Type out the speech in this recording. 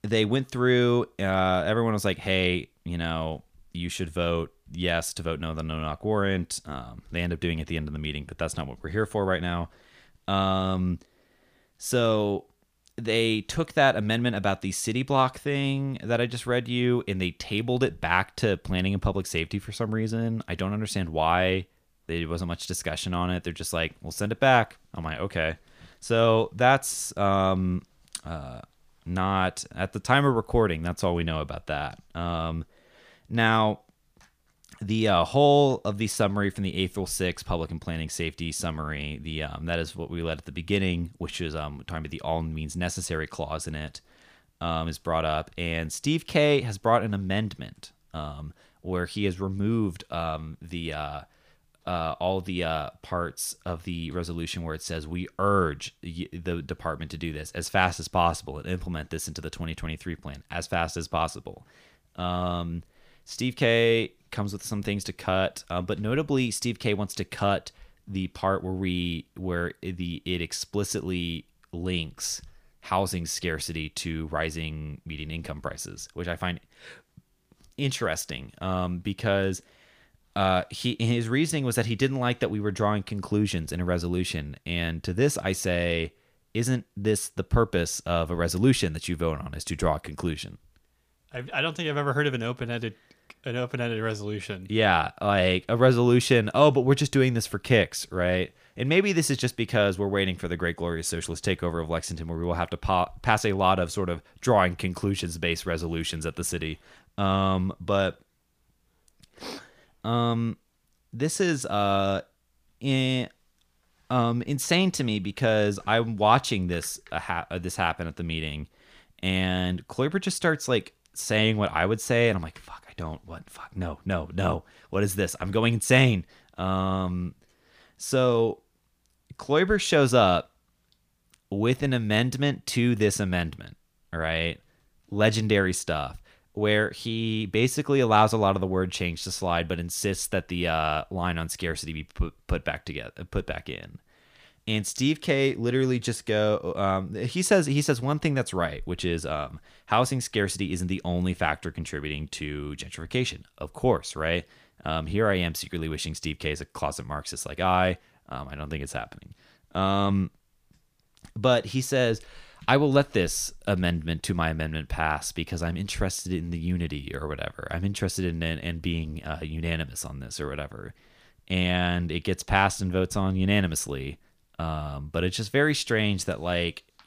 they went through, uh, everyone was like, hey, you know, you should vote. Yes, to vote no, the no knock warrant. Um, they end up doing it at the end of the meeting, but that's not what we're here for right now. Um, so they took that amendment about the city block thing that I just read you and they tabled it back to planning and public safety for some reason. I don't understand why there wasn't much discussion on it. They're just like, we'll send it back. I'm like, okay. So that's um, uh, not at the time of recording. That's all we know about that. Um, now, the uh, whole of the summary from the April six public and planning safety summary. The um, that is what we led at the beginning, which is um, talking about the all means necessary clause in it, um, is brought up. And Steve K has brought an amendment um, where he has removed um, the uh, uh, all the uh, parts of the resolution where it says we urge the department to do this as fast as possible and implement this into the twenty twenty three plan as fast as possible. Um, Steve K comes with some things to cut um, but notably steve k wants to cut the part where we where the it explicitly links housing scarcity to rising median income prices which i find interesting um because uh he his reasoning was that he didn't like that we were drawing conclusions in a resolution and to this i say isn't this the purpose of a resolution that you vote on is to draw a conclusion i, I don't think i've ever heard of an open-ended an open-ended resolution. Yeah, like a resolution. Oh, but we're just doing this for kicks, right? And maybe this is just because we're waiting for the great glorious socialist takeover of Lexington where we will have to pa- pass a lot of sort of drawing conclusions based resolutions at the city. Um, but um this is uh eh, um insane to me because I'm watching this uh, ha- uh, this happen at the meeting and cloyper just starts like saying what I would say and I'm like fuck I don't what fuck no no no what is this i'm going insane um so kloiber shows up with an amendment to this amendment right? legendary stuff where he basically allows a lot of the word change to slide but insists that the uh line on scarcity be put back together put back in and steve k literally just go um, he, says, he says one thing that's right which is um, housing scarcity isn't the only factor contributing to gentrification of course right um, here i am secretly wishing steve k is a closet marxist like i um, i don't think it's happening um, but he says i will let this amendment to my amendment pass because i'm interested in the unity or whatever i'm interested in and in, in being uh, unanimous on this or whatever and it gets passed and votes on unanimously um, but it's just very strange that like,